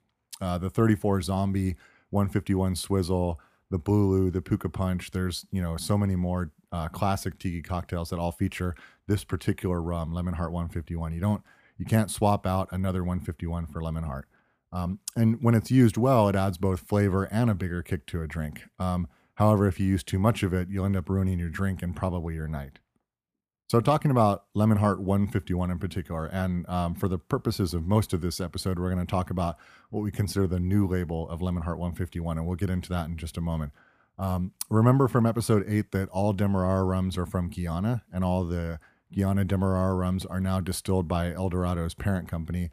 the 34 Zombie, 151 Swizzle, the Blue the Puka Punch. There's, you know, so many more. Uh, classic Tiki cocktails that all feature this particular rum, Lemon Heart 151. You, don't, you can't swap out another 151 for Lemon Heart. Um, and when it's used well, it adds both flavor and a bigger kick to a drink. Um, however, if you use too much of it, you'll end up ruining your drink and probably your night. So, talking about Lemon Heart 151 in particular, and um, for the purposes of most of this episode, we're going to talk about what we consider the new label of Lemon Heart 151, and we'll get into that in just a moment. Um, remember from episode eight that all demerara rums are from guyana and all the guyana demerara rums are now distilled by el dorado's parent company